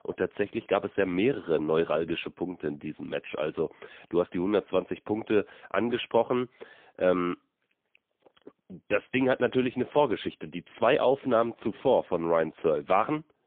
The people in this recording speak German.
Und tatsächlich gab es ja mehrere neuralgische Punkte in diesem Match. Also du hast die 120 Punkte angesprochen. Ähm, das Ding hat natürlich eine Vorgeschichte. Die zwei Aufnahmen zuvor von Ryan Searle waren,